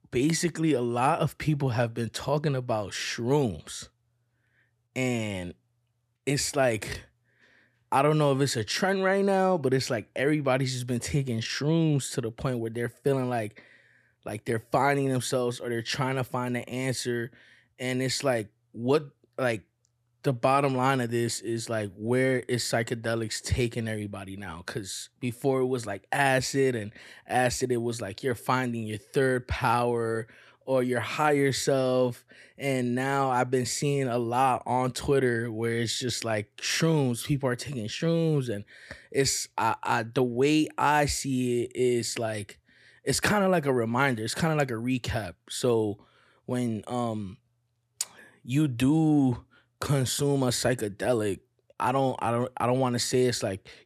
basically a lot of people have been talking about shrooms and it's like i don't know if it's a trend right now but it's like everybody's just been taking shrooms to the point where they're feeling like like they're finding themselves or they're trying to find the answer and it's like what like the bottom line of this is like where is psychedelics taking everybody now cuz before it was like acid and acid it was like you're finding your third power or your higher self and now I've been seeing a lot on Twitter where it's just like shrooms people are taking shrooms and it's I, I, the way I see it is like it's kind of like a reminder it's kind of like a recap so when um you do consume a psychedelic. I don't I don't I don't want to say it's like